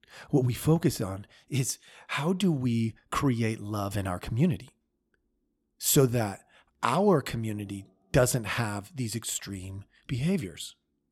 What we focus on is how do we create love in our community so that our community doesn't have these extreme behaviors?